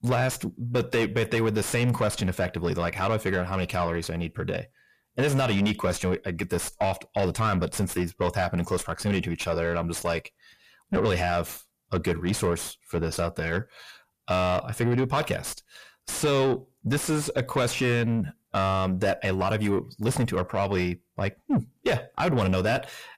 last but they but they were the same question effectively They're like how do i figure out how many calories i need per day and this is not a unique question we, i get this off all the time but since these both happen in close proximity to each other and i'm just like we don't really have a good resource for this out there uh i figure we do a podcast so this is a question um that a lot of you listening to are probably like hmm, yeah i would want to know that